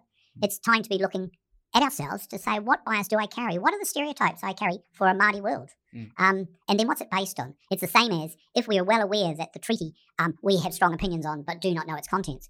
It's time to be looking. At ourselves to say, what bias do I carry? What are the stereotypes I carry for a Māori world? Mm. Um, and then what's it based on? It's the same as if we are well aware that the treaty um, we have strong opinions on but do not know its contents,